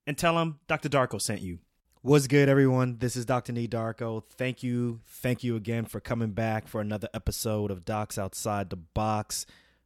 and tell them Dr. Darko sent you. What's good, everyone? This is Dr. Need Darko. Thank you. Thank you again for coming back for another episode of Docs Outside the Box.